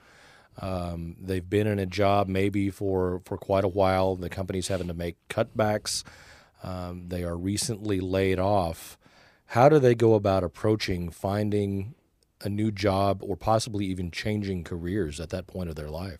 Um, they've been in a job maybe for for quite a while. And the company's having to make cutbacks. Um, they are recently laid off. How do they go about approaching finding a new job or possibly even changing careers at that point of their